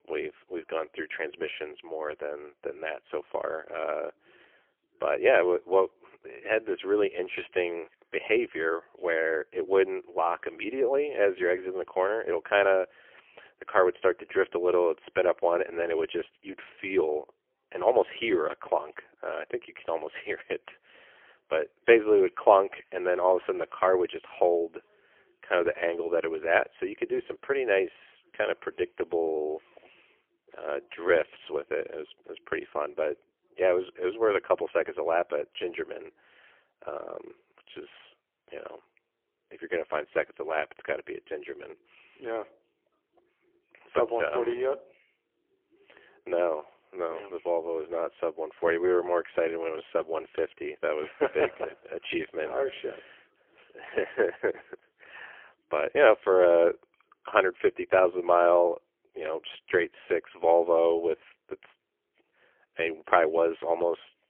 we've we've gone through transmissions more than than that so far uh, but yeah it, w- well, it had this really interesting behavior where it wouldn't lock immediately as you're exiting the corner it'll kind of the car would start to drift a little it'd spin up one and then it would just you'd feel and almost hear a clunk uh, i think you can almost hear it but basically it would clunk and then all of a sudden the car would just hold kind of the angle that it was at. So you could do some pretty nice kind of predictable uh drifts with it. It was it was pretty fun. But yeah, it was it was worth a couple seconds of lap at Gingerman. Um which is you know, if you're gonna find seconds of lap, it's gotta be at Gingerman. Yeah. Sub one forty yet. No. No, Damn. the Volvo is not sub 140. We were more excited when it was sub 150. That was the big achievement. Our shit. but you know, for a 150,000 mile, you know, straight six Volvo with that's, it probably was almost